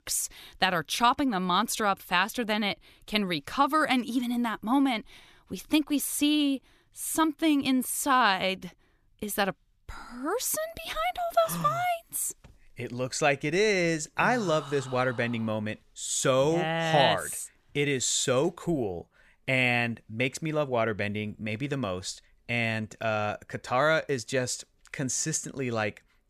that are chopping the monster up faster than it can recover. And even in that moment, we think we see. Something inside is that a person behind all those vines? it looks like it is. Oh. I love this waterbending moment so yes. hard. It is so cool and makes me love waterbending maybe the most and uh Katara is just consistently like